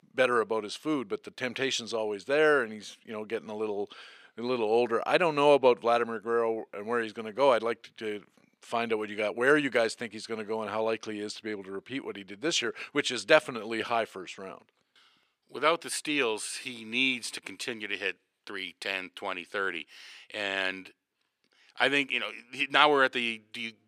better about his food. But the temptation's always there and he's, you know, getting a little a little older. I don't know about Vladimir Guerrero and where he's gonna go. I'd like to find out what you got where you guys think he's gonna go and how likely he is to be able to repeat what he did this year, which is definitely high first round without the steals he needs to continue to hit 3 10 20 30 and i think you know he, now we're at the do you,